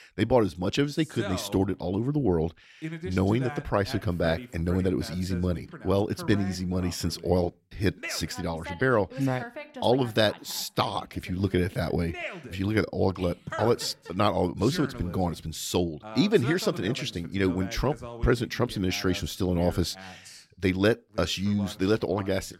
They bought as much of as they could and they stored it all over the world. Knowing that the price would come back and knowing that it was easy money. Well, it's been easy money since oil hit sixty dollars a barrel. Right. All of that stock, if you look at it that way, if you look at all glut, all that's not all most of it's been gone, it's been sold. Even here's something interesting. You know, when Trump, President Trump's administration was still in office, they let us use, they let the oil and gas